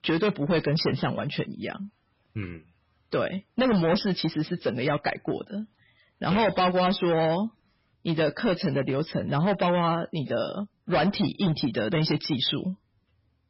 绝对不会跟线上完全一样。嗯，对，那个模式其实是整个要改过的。然后包括说你的课程的流程，然后包括你的软体、硬体的那些技术